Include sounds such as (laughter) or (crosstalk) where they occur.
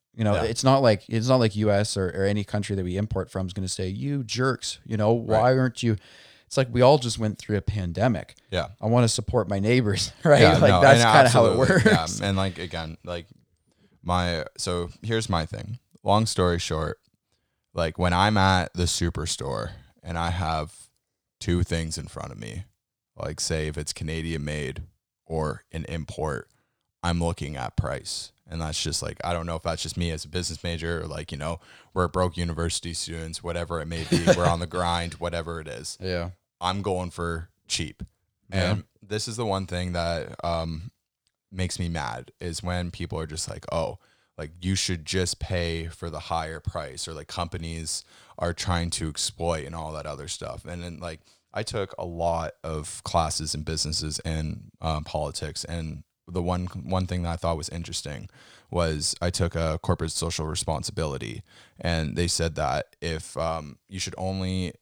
you know yeah. it's not like it's not like us or, or any country that we import from is going to say you jerks you know why right. aren't you? It's Like, we all just went through a pandemic. Yeah. I want to support my neighbors, right? Yeah, like, no, that's kind of how it works. Yeah. And, like, again, like, my so here's my thing. Long story short, like, when I'm at the superstore and I have two things in front of me, like, say, if it's Canadian made or an import, I'm looking at price. And that's just like, I don't know if that's just me as a business major or, like, you know, we're broke university students, whatever it may be. We're (laughs) on the grind, whatever it is. Yeah i'm going for cheap and yeah. this is the one thing that um, makes me mad is when people are just like oh like you should just pay for the higher price or like companies are trying to exploit and all that other stuff and then like i took a lot of classes in businesses and uh, politics and the one one thing that i thought was interesting was i took a corporate social responsibility and they said that if um, you should only